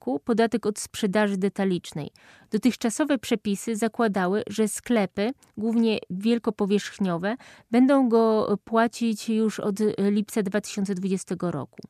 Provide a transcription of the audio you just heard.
podatek od sprzedaży detalicznej. Dotychczasowe przepisy zakładały, że sklepy, głównie wielkopowierzchniowe, będą go płacić już od lipca 2020 roku.